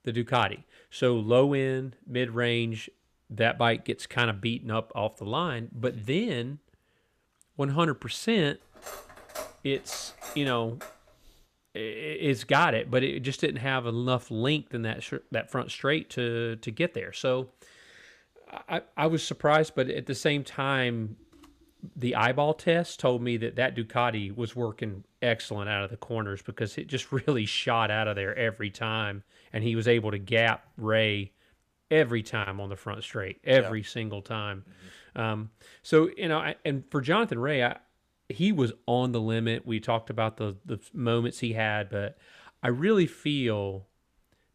the Ducati so low end mid range that bike gets kind of beaten up off the line but then 100% it's you know it's got it but it just didn't have enough length in that sh- that front straight to to get there so I, I was surprised but at the same time the eyeball test told me that that ducati was working excellent out of the corners because it just really shot out of there every time and he was able to gap ray every time on the front straight every yeah. single time mm-hmm. um, so you know I, and for jonathan ray I, he was on the limit we talked about the the moments he had but i really feel